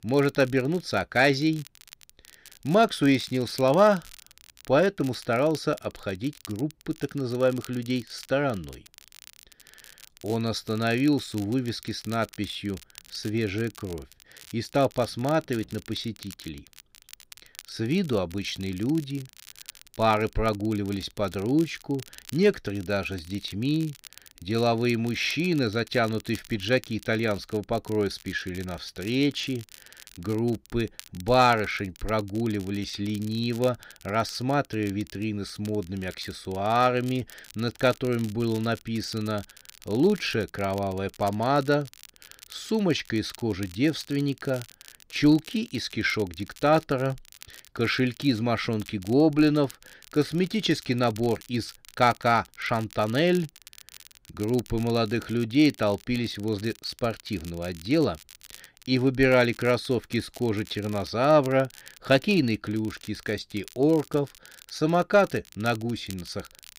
может обернуться оказией. Макс уяснил слова, поэтому старался обходить группы так называемых людей стороной. Он остановился у вывески с надписью «Свежая кровь» и стал посматривать на посетителей. С виду обычные люди, пары прогуливались под ручку, некоторые даже с детьми. Деловые мужчины, затянутые в пиджаки итальянского покроя, спешили на встречи. Группы барышень прогуливались лениво, рассматривая витрины с модными аксессуарами, над которыми было написано «Лучшая кровавая помада», «Сумочка из кожи девственника», «Чулки из кишок диктатора», «Кошельки из мошонки гоблинов», «Косметический набор из кака Шантанель», Группы молодых людей толпились возле спортивного отдела и выбирали кроссовки с кожи тернозавра, хоккейные клюшки из костей орков, самокаты на гусеницах,